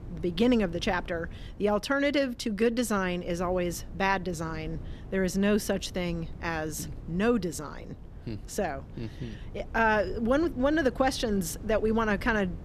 the beginning of the chapter the alternative to good design is always bad design there is no such thing as hmm. no design hmm. so mm-hmm. uh, one one of the questions that we want to kind of